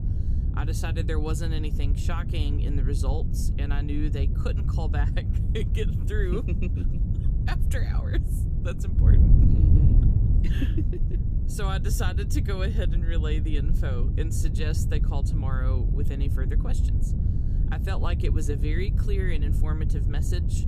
I decided there wasn't anything shocking in the results and I knew they couldn't call back and get through after hours. That's important. Mm-hmm. So, I decided to go ahead and relay the info and suggest they call tomorrow with any further questions. I felt like it was a very clear and informative message,